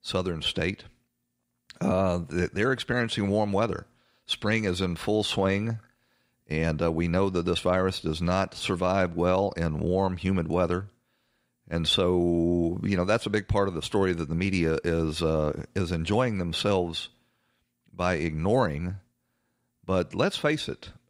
southern state. Uh, they're experiencing warm weather spring is in full swing and uh, we know that this virus does not survive well in warm humid weather and so you know that's a big part of the story that the media is uh, is enjoying themselves by ignoring but let's face it